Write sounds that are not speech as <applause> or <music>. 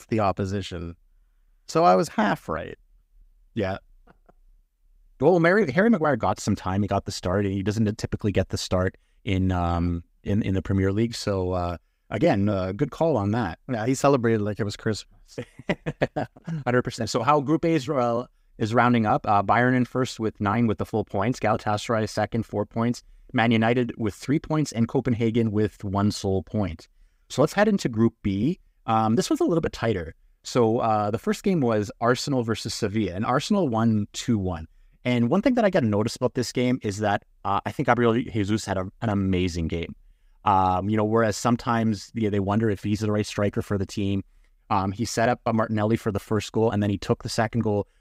the opposition, so I was half right. Yeah. Well, Harry Harry Maguire got some time. He got the start, and he doesn't typically get the start in um in, in the Premier League. So uh, again, uh, good call on that. Yeah, he celebrated like it was Christmas. Hundred <laughs> percent. So how Group A's is real is rounding up. Uh, Byron in first with nine with the full points. Galatasaray second, four points. Man United with three points. And Copenhagen with one sole point. So let's head into Group B. Um, this was a little bit tighter. So uh, the first game was Arsenal versus Sevilla. And Arsenal won 2-1. And one thing that I got to notice about this game is that uh, I think Gabriel Jesus had a, an amazing game. Um, you know, whereas sometimes you know, they wonder if he's the right striker for the team. Um, he set up a Martinelli for the first goal and then he took the second goal